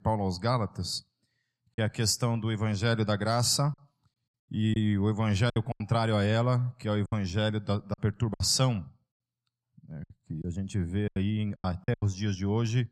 Paulo aos Gálatas, que é a questão do Evangelho da Graça e o Evangelho contrário a ela, que é o Evangelho da, da Perturbação, né, que a gente vê aí em, até os dias de hoje,